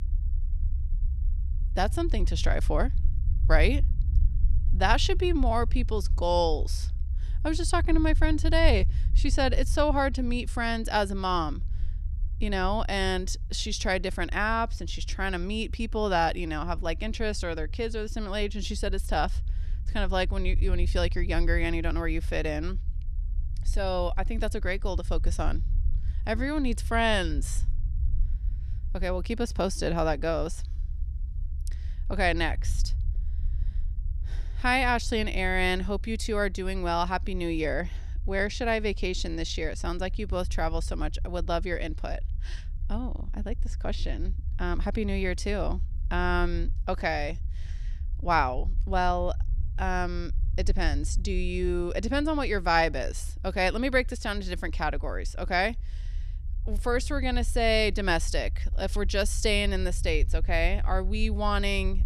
that's something to strive for right that should be more people's goals i was just talking to my friend today she said it's so hard to meet friends as a mom you know, and she's tried different apps and she's trying to meet people that, you know, have like interests or their kids are the same age. And she said, it's tough. It's kind of like when you, when you feel like you're younger and you don't know where you fit in. So I think that's a great goal to focus on. Everyone needs friends. Okay. Well keep us posted how that goes. Okay. Next. Hi, Ashley and Aaron. Hope you two are doing well. Happy new year. Where should I vacation this year? It sounds like you both travel so much. I would love your input. Oh, I like this question. Um, happy New Year, too. Um, okay. Wow. Well, um, it depends. Do you, it depends on what your vibe is. Okay. Let me break this down into different categories. Okay. First, we're going to say domestic. If we're just staying in the States, okay. Are we wanting